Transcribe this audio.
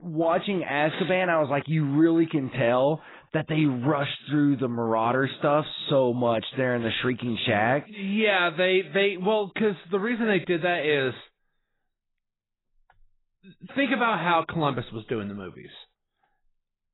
watching Azkaban, I was like, you really can tell that they rushed through the Marauder stuff so much there in the Shrieking Shack. Yeah, they they well, because the reason they did that is think about how Columbus was doing the movies, uh,